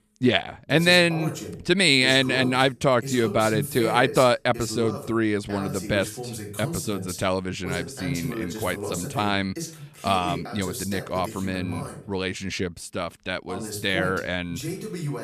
Yeah, and then to me, and and I've talked to you about it too. I thought episode three is one of the best episodes of television I've seen in quite some time. Um, you know, with the Nick Offerman relationship stuff that was there, and.